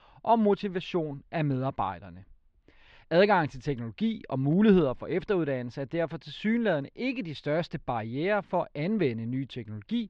og motivation af medarbejderne. Adgang til teknologi og muligheder for efteruddannelse er derfor til ikke de største barriere for at anvende ny teknologi,